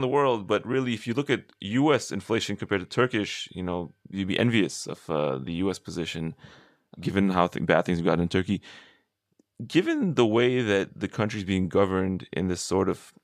the world. But really, if you look at US inflation compared to Turkish, you know, you'd be envious of uh, the US position given how th- bad things have gotten in turkey, given the way that the country's being governed in this sort of